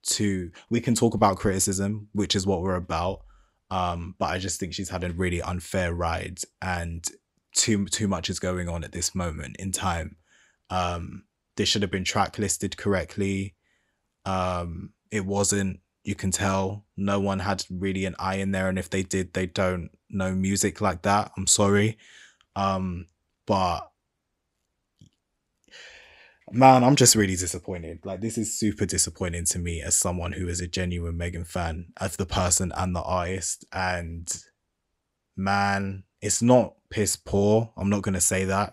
to we can talk about criticism which is what we're about um but i just think she's had a really unfair ride and too too much is going on at this moment in time um this should have been track listed correctly um it wasn't you can tell no one had really an eye in there, and if they did, they don't know music like that. I'm sorry, um, but man, I'm just really disappointed. Like this is super disappointing to me as someone who is a genuine Megan fan, as the person and the artist. And man, it's not piss poor. I'm not going to say that